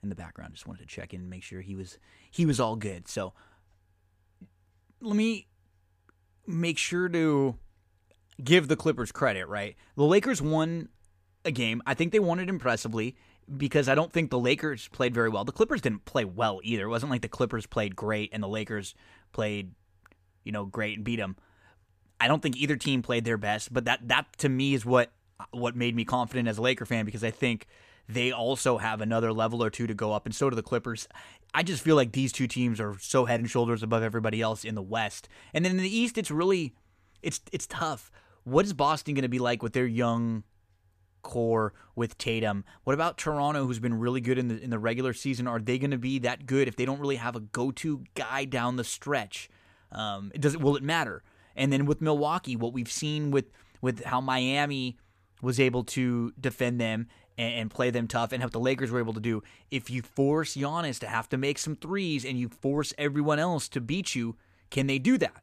in the background. Just wanted to check in and make sure he was he was all good. So let me make sure to give the Clippers credit, right? The Lakers won a game. I think they won it impressively because I don't think the Lakers played very well. The Clippers didn't play well either. It wasn't like the Clippers played great and the Lakers played, you know, great and beat them. I don't think either team played their best. But that that to me is what what made me confident as a Laker fan because I think they also have another level or two to go up, and so do the Clippers. I just feel like these two teams are so head and shoulders above everybody else in the West, and then in the East, it's really it's it's tough. What is Boston going to be like with their young? core with Tatum. What about Toronto who's been really good in the in the regular season? Are they going to be that good if they don't really have a go-to guy down the stretch? Um, does it will it matter? And then with Milwaukee, what we've seen with with how Miami was able to defend them and, and play them tough and how the Lakers were able to do if you force Giannis to have to make some threes and you force everyone else to beat you, can they do that?